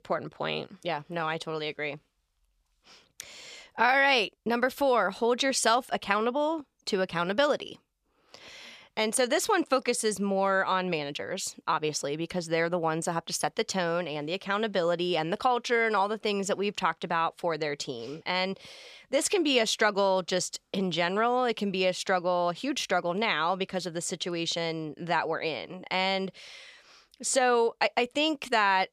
point. Yeah, no, I totally agree. All right, number four hold yourself accountable to accountability. And so, this one focuses more on managers, obviously, because they're the ones that have to set the tone and the accountability and the culture and all the things that we've talked about for their team. And this can be a struggle just in general. It can be a struggle, a huge struggle now because of the situation that we're in. And so, I, I think that